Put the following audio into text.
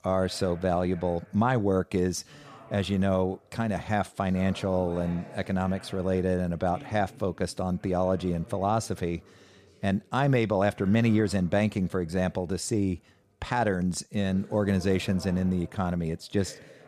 are so valuable. My work is, as you know, kind of half financial and economics related, and about half focused on theology and philosophy. And I'm able, after many years in banking, for example, to see. Patterns in organizations and in the economy. It's just